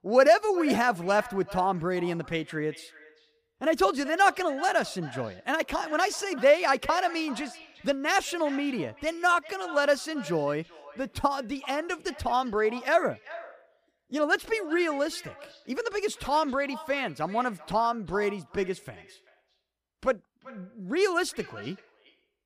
whatever we have left with tom brady and the patriots and i told you they're not going to let us enjoy it and i when i say they i kind of mean just the national media they're not going to let us enjoy the to- the end of the tom brady era you know, let's be realistic. Even the biggest Tom Brady fans, I'm one of Tom Brady's biggest fans. But realistically,